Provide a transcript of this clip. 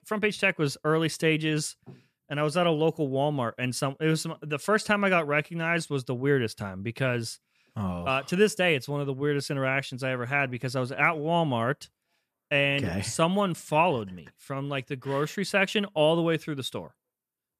Front Page Tech was early stages, and I was at a local Walmart, and some it was some, the first time I got recognized was the weirdest time because. Uh, to this day, it's one of the weirdest interactions I ever had because I was at Walmart and okay. someone followed me from like the grocery section all the way through the store.